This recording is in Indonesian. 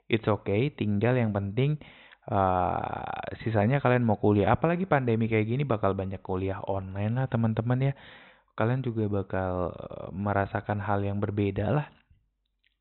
it's okay. Tinggal yang penting uh, sisanya kalian mau kuliah. Apalagi pandemi kayak gini bakal banyak kuliah online lah, teman-teman ya. Kalian juga bakal merasakan hal yang berbeda lah,